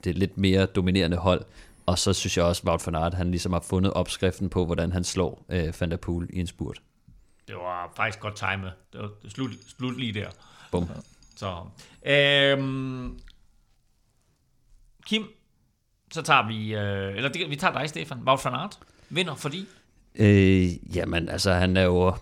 det lidt mere dominerende hold. Og så synes jeg også, at han ligesom har fundet opskriften på, hvordan han slår uh, van der Poel i en spurt. Det var faktisk godt timet. Det var det slut, slut, lige der. Bum. Så, så. Øhm. Kim, så tager vi... Øh. eller vi tager dig, Stefan. Wout Vinder fordi? Øh, jamen, altså, Han er jo